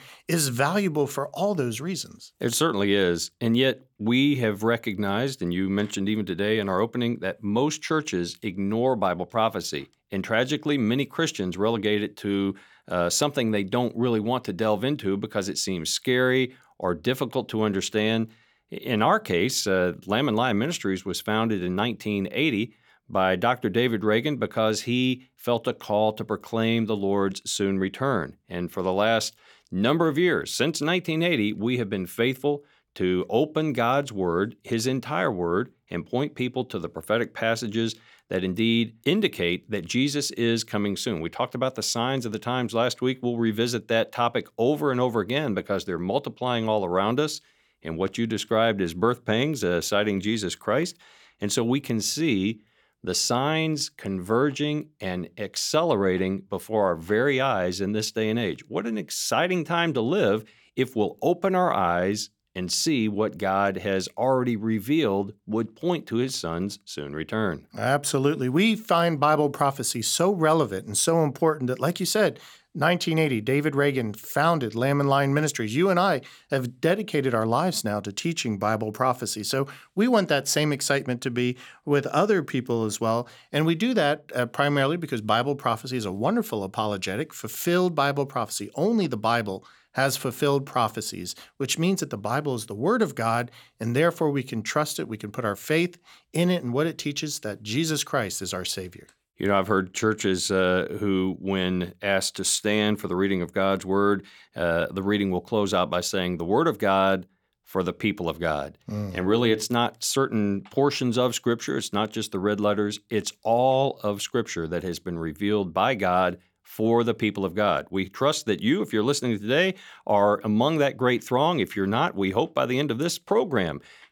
is valuable for all those reasons. It certainly is. And yet we have recognized, and you mentioned even today in our opening, that most churches ignore Bible prophecy. And tragically, many Christians relegate it to uh, something they don't really want to delve into because it seems scary. Are difficult to understand. In our case, uh, Lamb and Lion Ministries was founded in 1980 by Dr. David Reagan because he felt a call to proclaim the Lord's soon return. And for the last number of years, since 1980, we have been faithful. To open God's Word, His entire Word, and point people to the prophetic passages that indeed indicate that Jesus is coming soon. We talked about the signs of the times last week. We'll revisit that topic over and over again because they're multiplying all around us And what you described as birth pangs, uh, citing Jesus Christ. And so we can see the signs converging and accelerating before our very eyes in this day and age. What an exciting time to live if we'll open our eyes. And see what God has already revealed would point to his son's soon return. Absolutely. We find Bible prophecy so relevant and so important that, like you said, 1980, David Reagan founded Lamb and Lion Ministries. You and I have dedicated our lives now to teaching Bible prophecy. So we want that same excitement to be with other people as well. And we do that uh, primarily because Bible prophecy is a wonderful apologetic, fulfilled Bible prophecy. Only the Bible. Has fulfilled prophecies, which means that the Bible is the Word of God, and therefore we can trust it, we can put our faith in it and what it teaches that Jesus Christ is our Savior. You know, I've heard churches uh, who, when asked to stand for the reading of God's Word, uh, the reading will close out by saying, The Word of God for the people of God. Mm-hmm. And really, it's not certain portions of Scripture, it's not just the red letters, it's all of Scripture that has been revealed by God. For the people of God. We trust that you, if you're listening today, are among that great throng. If you're not, we hope by the end of this program